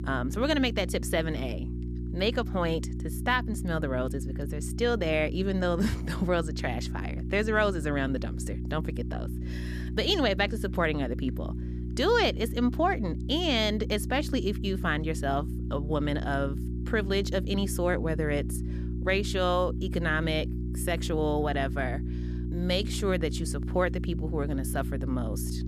Um, so we're going to make that tip 7A. Make a point to stop and smell the roses because they're still there, even though the world's a trash fire. There's roses around the dumpster. Don't forget those. But anyway, back to supporting other people. Do it, it's important. And especially if you find yourself a woman of privilege of any sort, whether it's racial, economic, sexual, whatever, make sure that you support the people who are going to suffer the most